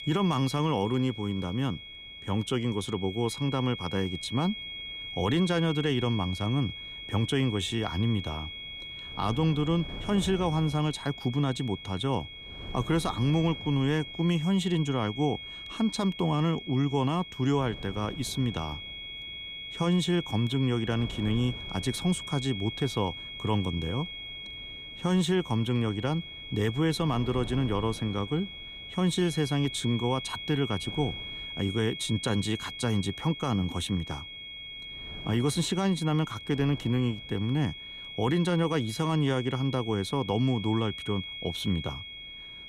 이런 망상을 어른이 보인다면 병적인 것으로 보고 상담을 받아야겠지만 어린 자녀들의 이런 망상은 병적인 것이 아닙니다. 아동들은 현실과 환상을 잘 구분하지 못하죠. 아, 그래서 악몽을 꾸는 후에 꿈이 현실인 줄 알고 한참 동안을 울거나 두려워할 때가 있습니다. 현실 검증력이라는 기능이 아직 성숙하지 못해서 그런 건데요. 현실 검증력이란 내부에서 만들어지는 여러 생각을 현실 세상의 증거와 잣대를 가지고 아, 이거에 진짜인지 가짜인지 평가하는 것입니다. 아, 이것은 시간이 지나면 갖게 되는 기능이기 때문에. 어린 자녀가 이상한 이야기를 한다고 해서 너무 놀랄 필요는 없습니다.